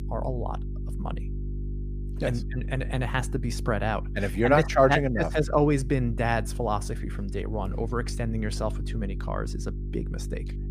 are a lot of money. Yes. And, and and it has to be spread out. And if you're and not charging that enough, has always been dad's philosophy from day one. Overextending yourself with too many cars is a big mistake.